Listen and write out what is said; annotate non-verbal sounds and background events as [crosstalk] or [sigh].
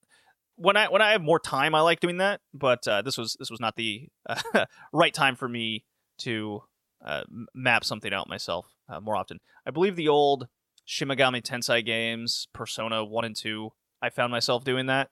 When I when I have more time I like doing that but uh, this was this was not the uh, [laughs] right time for me to uh, map something out myself uh, more often I believe the old Shimagami Tensei games persona one and two I found myself doing that